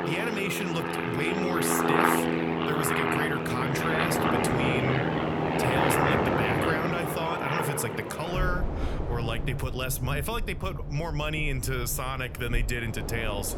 the animation looked way more stiff. There was like a greater contrast between Tails and like the background, I thought. I don't know if it's like the color or like they put less money. I felt like they put more money into Sonic than they did into Tails.